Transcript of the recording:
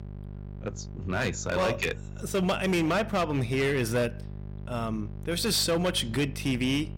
That's nice. I well, like it. So, my, I mean, my problem here is that um, there's just so much good TV